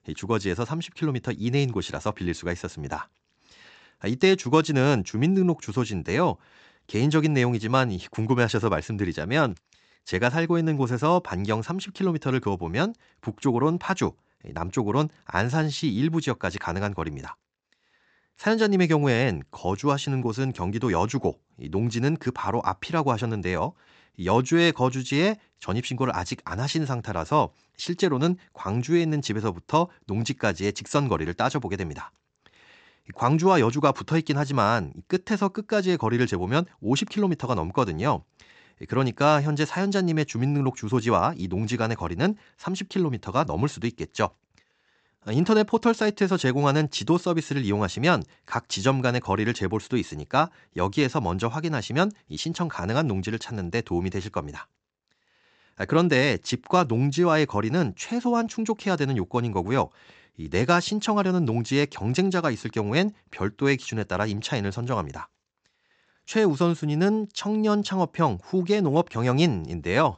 주거지에서 30km 이내인 곳이라서 빌릴 수가 있었습니다. 이때 주거지는 주민등록 주소지인데요. 개인적인 내용이지만 궁금해하셔서 말씀드리자면 제가 살고 있는 곳에서 반경 30km를 그어보면 북쪽으론 파주, 남쪽으론 안산시 일부 지역까지 가능한 거리입니다. 사연자님의 경우엔 거주하시는 곳은 경기도 여주고 농지는 그 바로 앞이라고 하셨는데요. 여주의 거주지에 전입신고를 아직 안 하신 상태라서 실제로는 광주에 있는 집에서부터 농지까지의 직선거리를 따져보게 됩니다. 광주와 여주가 붙어 있긴 하지만 끝에서 끝까지의 거리를 재보면 50km가 넘거든요. 그러니까 현재 사연자님의 주민등록 주소지와 이 농지 간의 거리는 30km가 넘을 수도 있겠죠. 인터넷 포털 사이트에서 제공하는 지도 서비스를 이용하시면 각 지점 간의 거리를 재볼 수도 있으니까 여기에서 먼저 확인하시면 이 신청 가능한 농지를 찾는데 도움이 되실 겁니다. 그런데 집과 농지와의 거리는 최소한 충족해야 되는 요건인 거고요. 내가 신청하려는 농지에 경쟁자가 있을 경우엔 별도의 기준에 따라 임차인을 선정합니다. 최우선순위는 청년창업형 후계농업경영인인데요.